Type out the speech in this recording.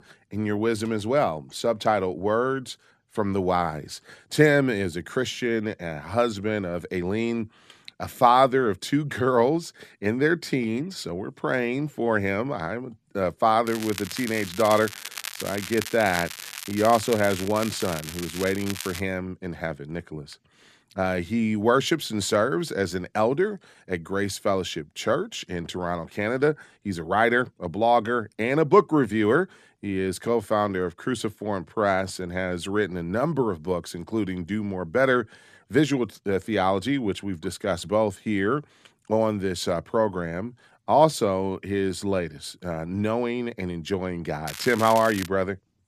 in your wisdom as well subtitled words from the wise tim is a christian a husband of aileen a father of two girls in their teens. So we're praying for him. I'm a father with a teenage daughter. So I get that. He also has one son who is waiting for him in heaven, Nicholas. Uh, he worships and serves as an elder at Grace Fellowship Church in Toronto, Canada. He's a writer, a blogger, and a book reviewer. He is co founder of Cruciform Press and has written a number of books, including Do More Better visual theology which we've discussed both here on this uh, program also his latest uh, knowing and enjoying god tim how are you brother